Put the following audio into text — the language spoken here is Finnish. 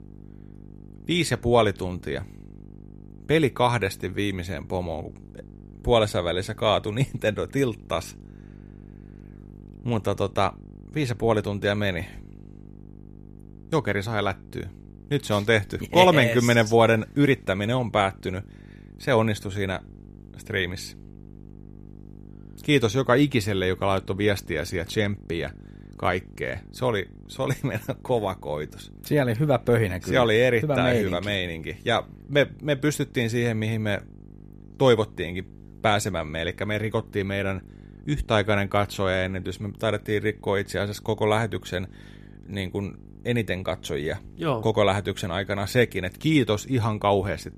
Viisi ja puoli tuntia. Peli kahdesti viimeiseen pomoon. Puolessa välissä kaatui Nintendo Tiltas. Mutta tota, viisi ja puoli tuntia meni. Jokeri sai lättyä. Nyt se on tehty. Yes. 30 vuoden yrittäminen on päättynyt. Se onnistui siinä striimissä. Kiitos joka ikiselle, joka laittoi viestiä siihen tsemppiin ja kaikkeen. Se oli, se oli meidän kova koitos. Siellä oli hyvä pöhinä. Kyllä. Siellä oli erittäin hyvä meininki. Hyvä meininki. Ja me, me pystyttiin siihen, mihin me toivottiinkin pääsemämme, eli me rikottiin meidän yhtäaikainen katsoja ennätys, me taidettiin rikkoa itse asiassa koko lähetyksen niin kuin eniten katsojia Joo. koko lähetyksen aikana sekin, että kiitos ihan kauheasti